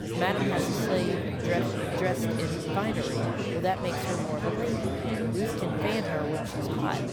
if madam has a slave dref- dressed in finery well that makes her more of a lady ruth can fan her when she's hot